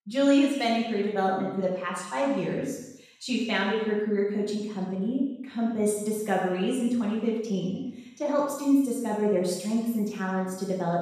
julie has been in career development for the past five years she founded her career coaching company compass discoveries in 2015 to help students discover their strengths and talents to